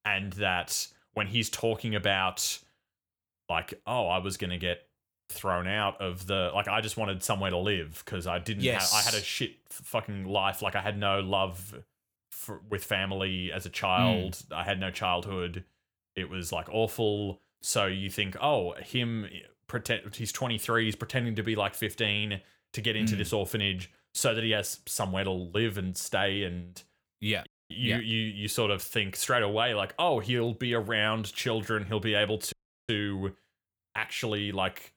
and that when he's talking about like oh i was gonna get thrown out of the like i just wanted somewhere to live because i didn't yes. ha- i had a shit fucking life like i had no love for, with family as a child mm. i had no childhood it was like awful so you think, "Oh, him he's 23, he's pretending to be like 15 to get into mm. this orphanage so that he has somewhere to live and stay. And yeah, you, yeah. You, you sort of think straight away, like, oh, he'll be around children, he'll be able to actually like